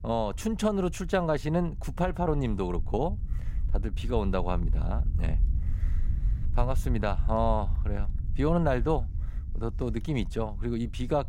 어 춘천으로 출장 가시는 988호님도 그렇고 다들 비가 온다고 합니다. 네 반갑습니다. 어 그래요. 비오는 날도 또, 또 느낌이 있죠. 그리고 이 비가